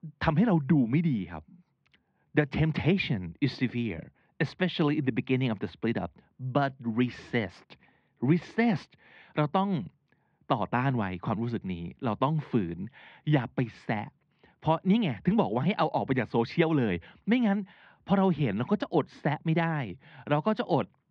ทําให้เราดูไม่ดีครับ The temptation is severe especially in the beginning of the split up but resist resist เราต้องต่อต้านไว้ความรู้สึกนี้เราต้องฝืนอย่าไปแสะเพราะนี่ไงถึงบอกว่าให้เอาออกไปจากโซเชียลเลยไม่งั้นพอเราเห็นเราก็จะอดแซะไม่ได้เราก็จะอด